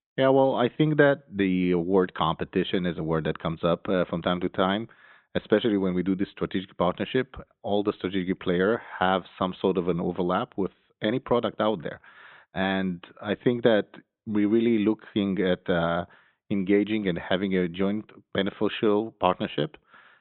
Yeah, well, I think that the word competition is a word that comes up uh, from time to time especially when we do this strategic partnership all the strategic player have some sort of an overlap with any product out there and i think that we're really looking at uh, engaging and having a joint beneficial partnership